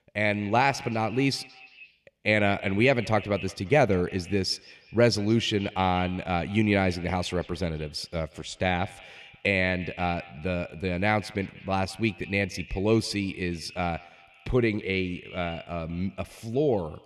And last but not least, Anna and we haven't talked about this together. Is this resolution on uh, unionizing the House of Representatives uh, for staff? And uh, the the announcement last week that Nancy Pelosi is uh, putting a uh, a floor